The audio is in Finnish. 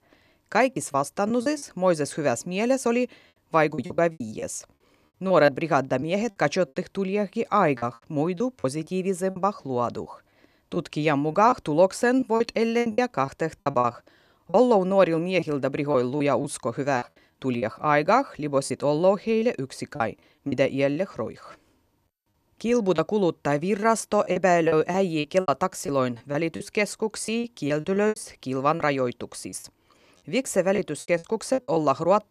Kaikis vastannusis moises hyväs mieles oli vaiku Joga viies. Nuoret miehet kachotti tuliakki aigah, muidu positiivisempaan bahluaduh. Tutkija mukaan tuloksen voit ellendiä kahteh tabah. Ollou nuoril miehilda brigoil luja usko hyvää tuliak aigah, libosit ollo heille yksikai, mitä iälle hroih. Kilbuda kuluttaa virrasto epäilöi äijä kela taksiloin välityskeskuksiin kieltylöis kilvan rajoituksissa. Vikse välityskeskukset olla